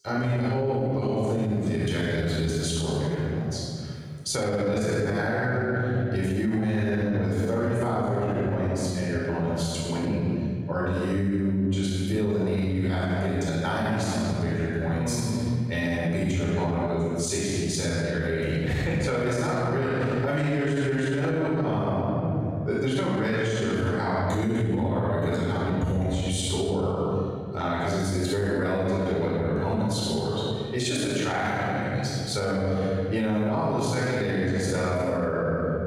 i mean the whole the whole thing with the objectives is to score victory points so does it matter if you win with 35 victory points and your opponent's 20 or do you just feel the need you have to get to 90 something victory points mm and beat your opponent with 60 70 or 80 so it's not really i mean there's there's no um there's no register for how good you are because of how many points you score because uh, it's it's very relative to what your opponent scores it's just a tracking mechanism so you know and all those secondaries and stuff are